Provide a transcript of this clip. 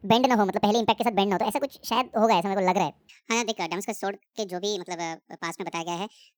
bend ना हो मतलब पहले इंपैक्ट के साथ बेंड ना हो तो ऐसा कुछ शायद होगा ऐसा मेरे को लग रहा है आना देख डमस्कस सोड़ के जो भी मतलब पास में बताया गया है